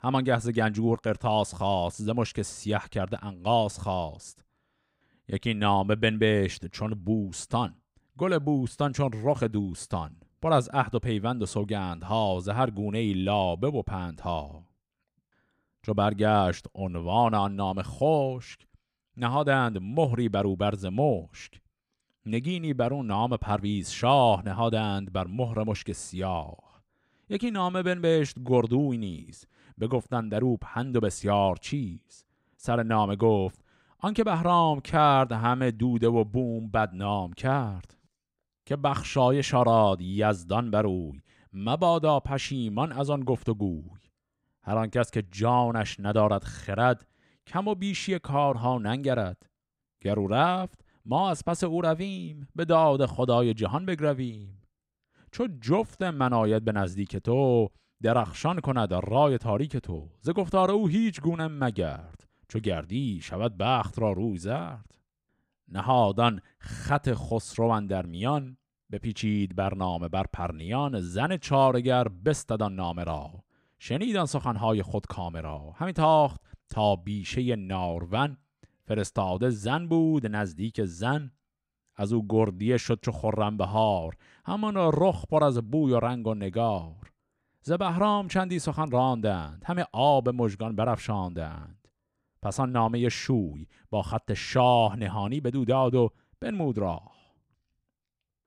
همان گهز گنجور قرتاس خواست ز مشک سیح کرده انقاس خواست یکی نامه بنبشت چون بوستان گل بوستان چون رخ دوستان پر از عهد و پیوند و سوگند ها زهر گونه ای لابه و پند ها چو برگشت عنوان آن نام خشک نهادند مهری بر او مشک نگینی بر اون نام پرویز شاه نهادند بر مهر مشک سیاه یکی نامه بنوشت گردوی نیز. به گفتن در او پند و بسیار چیز سر نامه گفت آنکه بهرام کرد همه دوده و بوم بدنام کرد که بخشای شاراد یزدان بروی مبادا پشیمان از آن گفت و گوی هر آنکس که جانش ندارد خرد کم و بیشی کارها ننگرد او رفت ما از پس او رویم به داد خدای جهان بگرویم چو جفت منایت به نزدیک تو درخشان کند رای تاریک تو ز گفتار او هیچ گونه مگرد چو گردی شود بخت را روی زرد نهادان خط خسروان در میان به پیچید برنامه بر پرنیان زن چارگر بستدان نامه را شنیدان سخنهای خود کامه را همی تاخت تا بیشه نارون فرستاده زن بود نزدیک زن از او گردیه شد چو خرم بهار همان رخ پر از بوی و رنگ و نگار ز بهرام چندی سخن راندند همه آب مژگان برافشاندند پس آن نامه شوی با خط شاه نهانی به دوداد و بنمود راه